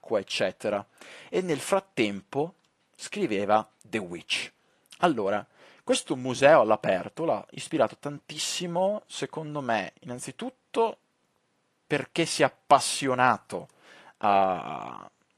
eccetera, e nel frattempo scriveva The Witch. Allora, questo museo all'aperto l'ha ispirato tantissimo, secondo me, innanzitutto perché si è appassionato a,